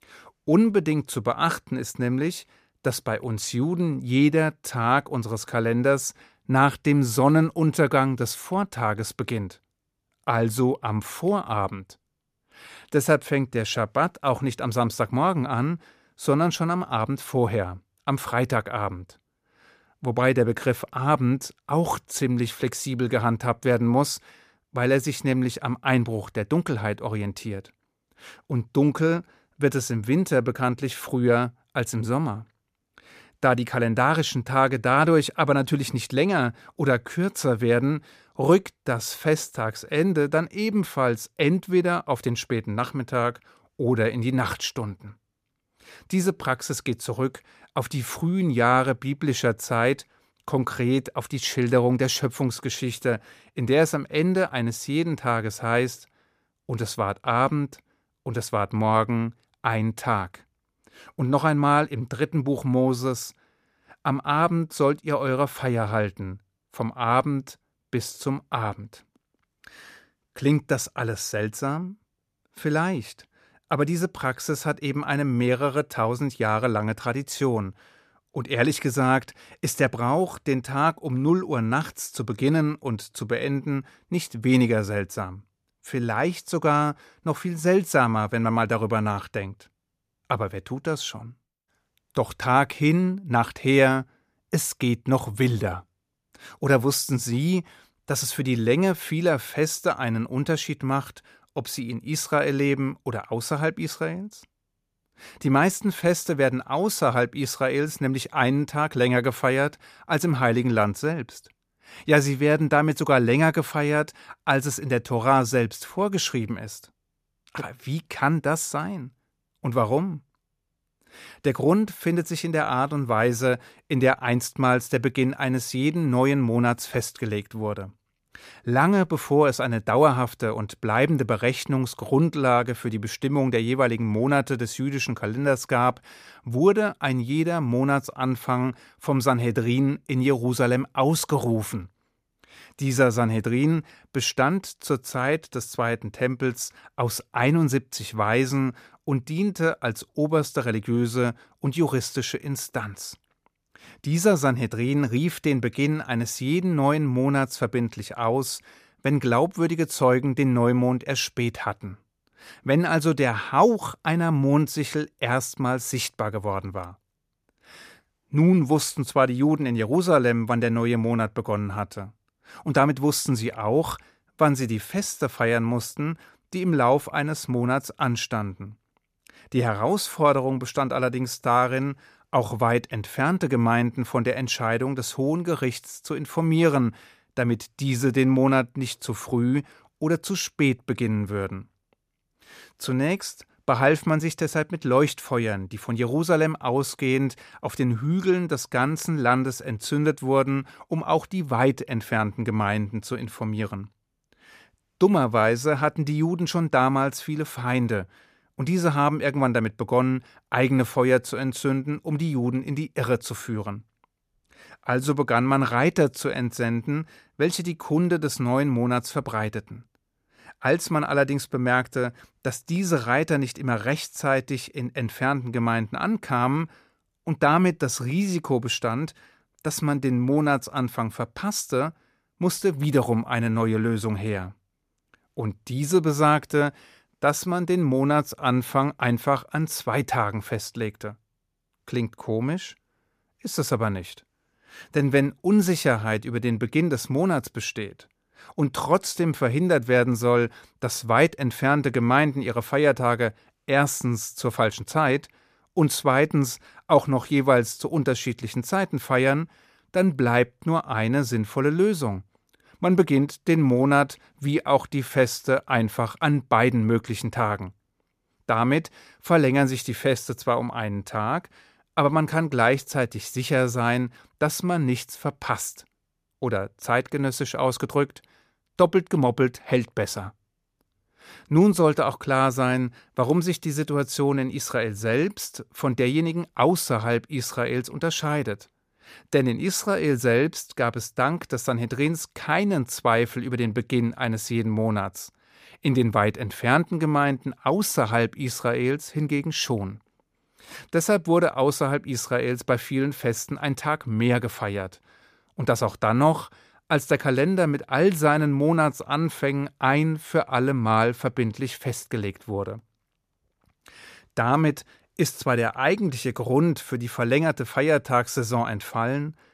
Unbedingt zu beachten ist nämlich, dass bei uns Juden jeder Tag unseres Kalenders nach dem Sonnenuntergang des Vortages beginnt, also am Vorabend. Deshalb fängt der Schabbat auch nicht am Samstagmorgen an, sondern schon am Abend vorher am Freitagabend. Wobei der Begriff Abend auch ziemlich flexibel gehandhabt werden muss, weil er sich nämlich am Einbruch der Dunkelheit orientiert. Und dunkel wird es im Winter bekanntlich früher als im Sommer. Da die kalendarischen Tage dadurch aber natürlich nicht länger oder kürzer werden, rückt das Festtagsende dann ebenfalls entweder auf den späten Nachmittag oder in die Nachtstunden. Diese Praxis geht zurück auf die frühen Jahre biblischer Zeit, konkret auf die Schilderung der Schöpfungsgeschichte, in der es am Ende eines jeden Tages heißt Und es ward Abend, und es ward Morgen ein Tag. Und noch einmal im dritten Buch Moses Am Abend sollt ihr eure Feier halten, Vom Abend bis zum Abend. Klingt das alles seltsam? Vielleicht. Aber diese Praxis hat eben eine mehrere tausend Jahre lange Tradition. Und ehrlich gesagt ist der Brauch, den Tag um 0 Uhr nachts zu beginnen und zu beenden, nicht weniger seltsam. Vielleicht sogar noch viel seltsamer, wenn man mal darüber nachdenkt. Aber wer tut das schon? Doch Tag hin, Nacht her, es geht noch wilder. Oder wussten Sie, dass es für die Länge vieler Feste einen Unterschied macht, ob sie in Israel leben oder außerhalb Israels? Die meisten Feste werden außerhalb Israels nämlich einen Tag länger gefeiert als im Heiligen Land selbst. Ja, sie werden damit sogar länger gefeiert, als es in der Torah selbst vorgeschrieben ist. Aber wie kann das sein? Und warum? Der Grund findet sich in der Art und Weise, in der einstmals der Beginn eines jeden neuen Monats festgelegt wurde. Lange bevor es eine dauerhafte und bleibende Berechnungsgrundlage für die Bestimmung der jeweiligen Monate des jüdischen Kalenders gab, wurde ein jeder Monatsanfang vom Sanhedrin in Jerusalem ausgerufen. Dieser Sanhedrin bestand zur Zeit des Zweiten Tempels aus 71 Weisen und diente als oberste religiöse und juristische Instanz. Dieser Sanhedrin rief den Beginn eines jeden neuen Monats verbindlich aus, wenn glaubwürdige Zeugen den Neumond erspäht hatten, wenn also der Hauch einer Mondsichel erstmals sichtbar geworden war. Nun wussten zwar die Juden in Jerusalem, wann der neue Monat begonnen hatte, und damit wussten sie auch, wann sie die Feste feiern mussten, die im Lauf eines Monats anstanden. Die Herausforderung bestand allerdings darin, auch weit entfernte Gemeinden von der Entscheidung des Hohen Gerichts zu informieren, damit diese den Monat nicht zu früh oder zu spät beginnen würden. Zunächst behalf man sich deshalb mit Leuchtfeuern, die von Jerusalem ausgehend auf den Hügeln des ganzen Landes entzündet wurden, um auch die weit entfernten Gemeinden zu informieren. Dummerweise hatten die Juden schon damals viele Feinde, und diese haben irgendwann damit begonnen, eigene Feuer zu entzünden, um die Juden in die Irre zu führen. Also begann man Reiter zu entsenden, welche die Kunde des neuen Monats verbreiteten. Als man allerdings bemerkte, dass diese Reiter nicht immer rechtzeitig in entfernten Gemeinden ankamen und damit das Risiko bestand, dass man den Monatsanfang verpasste, musste wiederum eine neue Lösung her. Und diese besagte, dass man den Monatsanfang einfach an zwei Tagen festlegte. Klingt komisch, ist es aber nicht. Denn wenn Unsicherheit über den Beginn des Monats besteht und trotzdem verhindert werden soll, dass weit entfernte Gemeinden ihre Feiertage erstens zur falschen Zeit und zweitens auch noch jeweils zu unterschiedlichen Zeiten feiern, dann bleibt nur eine sinnvolle Lösung. Man beginnt den Monat wie auch die Feste einfach an beiden möglichen Tagen. Damit verlängern sich die Feste zwar um einen Tag, aber man kann gleichzeitig sicher sein, dass man nichts verpasst. Oder zeitgenössisch ausgedrückt, doppelt gemoppelt hält besser. Nun sollte auch klar sein, warum sich die Situation in Israel selbst von derjenigen außerhalb Israels unterscheidet denn in Israel selbst gab es Dank des Sanhedrin's keinen Zweifel über den Beginn eines jeden Monats, in den weit entfernten Gemeinden außerhalb Israels hingegen schon. Deshalb wurde außerhalb Israels bei vielen Festen ein Tag mehr gefeiert, und das auch dann noch, als der Kalender mit all seinen Monatsanfängen ein für allemal verbindlich festgelegt wurde. Damit ist zwar der eigentliche Grund für die verlängerte Feiertagssaison entfallen,